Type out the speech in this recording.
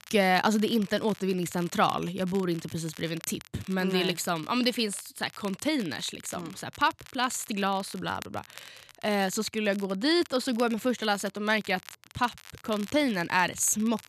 alltså Det är inte en återvinningscentral, jag bor inte precis bredvid en tipp. Men, liksom, ja men det finns så här containers, liksom. mm. så här papp, plast, glas och bla bla. bla. Eh, så skulle jag gå dit och så går jag med första läsare och märker att pappcontainern är